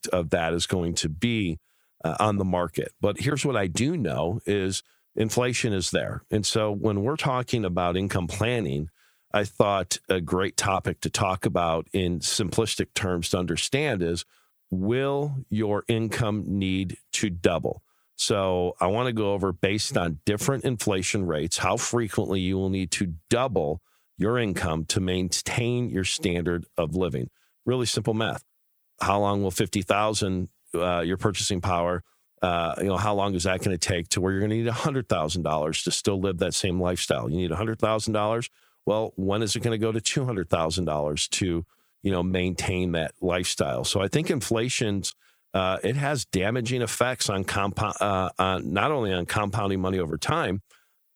of that is going to be uh, on the market. But here's what I do know is. Inflation is there. And so when we're talking about income planning, I thought a great topic to talk about in simplistic terms to understand is will your income need to double? So I want to go over based on different inflation rates how frequently you will need to double your income to maintain your standard of living. Really simple math. How long will 50,000, uh, your purchasing power, uh, you know how long is that going to take to where you're going to need $100000 to still live that same lifestyle you need $100000 well when is it going to go to $200000 to you know maintain that lifestyle so i think inflations uh, it has damaging effects on, compo- uh, on not only on compounding money over time